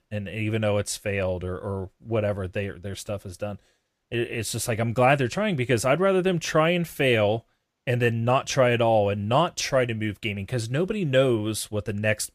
and even though it's failed or or whatever their their stuff has done. It's just like I'm glad they're trying because I'd rather them try and fail and then not try at all and not try to move gaming because nobody knows what the next